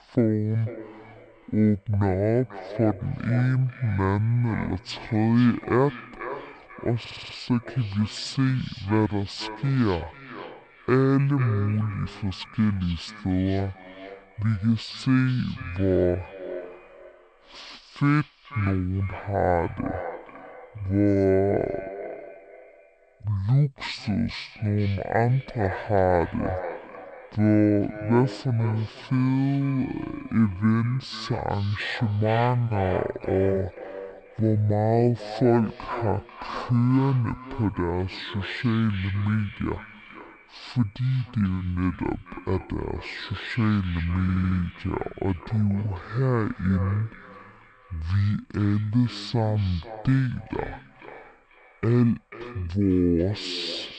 åbner op for den ene, den anden eller tredje app, og så kan vi se, hvad der sker. Alle mulige forskellige steder. Vi kan se, hvor fedt nogen har det, hvor luksus nogen andre har det, hvor, hvad for nogle fede events arrangementer, og hvor meget folk har kørende på deres sociale medier. Fordi det er jo netop af deres sociale medier, og det er jo herinde, vi alle sammen deler alt vores